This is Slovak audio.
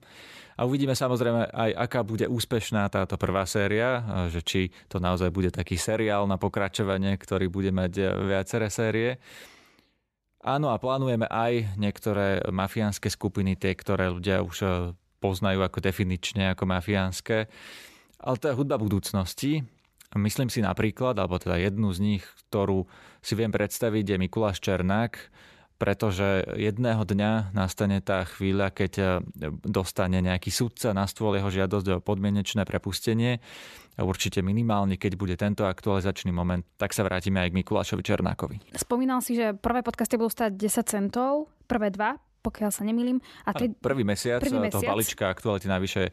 A uvidíme samozrejme aj, aká bude úspešná táto prvá séria, že či to naozaj bude taký seriál na pokračovanie, ktorý bude mať viaceré série. Áno a plánujeme aj niektoré mafiánske skupiny, tie, ktoré ľudia už poznajú ako definične, ako mafiánske. Ale to je hudba budúcnosti, Myslím si napríklad, alebo teda jednu z nich, ktorú si viem predstaviť, je Mikuláš Černák, pretože jedného dňa nastane tá chvíľa, keď dostane nejaký sudca na stôl jeho žiadosť o podmienečné prepustenie a určite minimálne, keď bude tento aktualizačný moment, tak sa vrátime aj k Mikulášovi Černákovi. Spomínal si, že prvé podcasty budú stať 10 centov, prvé dva pokiaľ sa nemýlim. A tý... prvý, mesiac prvý mesiac toho balička aktuality najvyššie